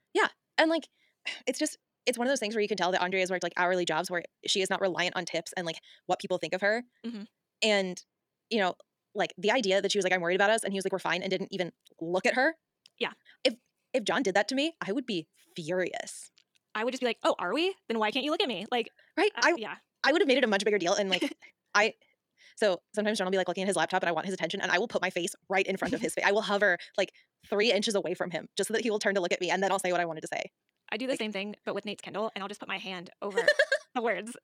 Yeah, and like it's just it's one of those things where you can tell that Andrea has worked like hourly jobs where she is not reliant on tips and like what people think of her. Mm-hmm. And you know, like the idea that she was like I'm worried about us, and he was like We're fine," and didn't even look at her. Yeah, if if john did that to me i would be furious i would just be like oh are we then why can't you look at me like right uh, i yeah i would have made it a much bigger deal and like i so sometimes john will be like looking at his laptop and i want his attention and i will put my face right in front of his face i will hover like three inches away from him just so that he will turn to look at me and then i'll say what i wanted to say i do the like, same thing but with nate's kendall and i'll just put my hand over the words